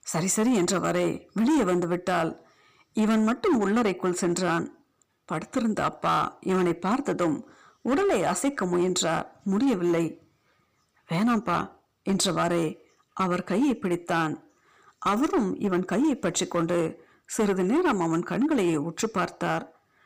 சரி சரி என்ற வரை வெளியே வந்து விட்டால் இவன் மட்டும் உள்ளறைக்குள் சென்றான் படுத்திருந்த அப்பா இவனை பார்த்ததும் உடலை அசைக்க முயன்றார் முடியவில்லை வேணாம்ப்பா என்றவாறே அவர் கையை பிடித்தான் அவரும் இவன் கையை பற்றி கொண்டு சிறிது நேரம் அவன் கண்களையே உற்று பார்த்தார்